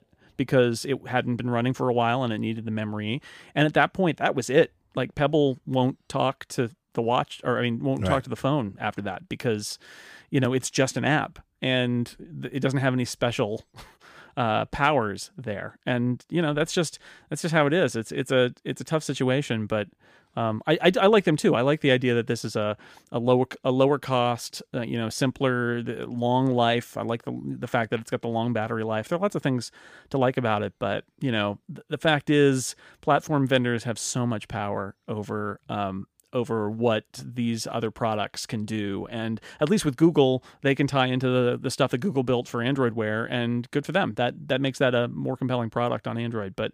because it hadn't been running for a while and it needed the memory. And at that point, that was it. Like Pebble won't talk to the watch or, I mean, won't right. talk to the phone after that because, you know, it's just an app and it doesn't have any special. uh powers there and you know that's just that's just how it is it's it's a it's a tough situation but um i i, I like them too i like the idea that this is a a lower a lower cost uh, you know simpler the long life i like the the fact that it's got the long battery life there are lots of things to like about it but you know the, the fact is platform vendors have so much power over um over what these other products can do and at least with Google they can tie into the the stuff that Google built for Android Wear and good for them that that makes that a more compelling product on Android but